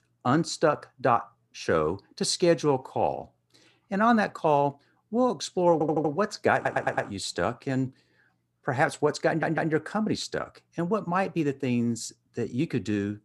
unstuck.show to schedule a call. And on that call, we'll explore what's got you stuck and Perhaps what's gotten your company stuck, and what might be the things that you could do